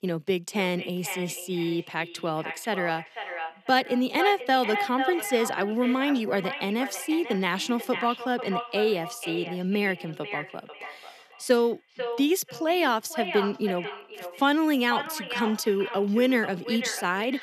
you know, Big 10, ACC, Pac-12, etc. But in the NFL, the conferences, I will remind you, are the NFC, the National Football Club, and the AFC, the American Football Club. So, these playoffs have been, you know, funneling out to come to a winner of each side